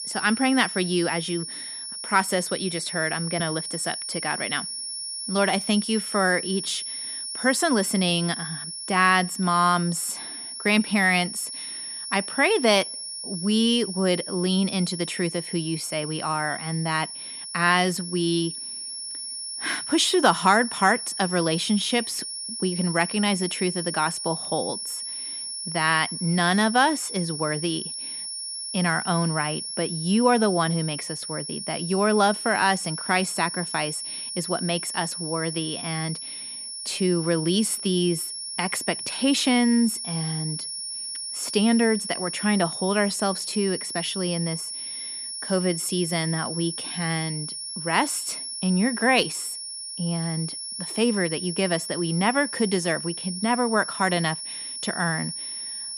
so i'm praying that for you as you process what you just heard i'm going to lift this up to god right now lord i thank you for each person listening dads moms grandparents i pray that we would lean into the truth of who you say we are and that as we push through the hard parts of relationships we can recognize the truth of the gospel holds that none of us is worthy in our own right but you are the one who makes us worthy that your love for us and Christ's sacrifice is what makes us worthy and to release these expectations and standards that we're trying to hold ourselves to especially in this covid season that we can rest in your grace and the favor that you give us that we never could deserve we could never work hard enough to earn